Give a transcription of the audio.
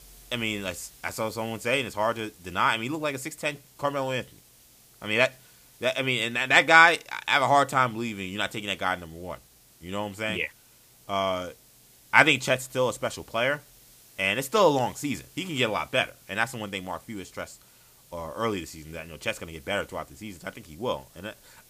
I mean, I, I saw someone say, and it's hard to deny, I mean, he looked like a 6'10 Carmelo Anthony. I mean, that. That, I mean, and that, that guy, I have a hard time believing you're not taking that guy number one. You know what I'm saying? Yeah. Uh, I think Chet's still a special player, and it's still a long season. He can get a lot better. And that's the one thing Mark Few is stressed uh, early this season that you know, Chet's going to get better throughout the season. I think he will. And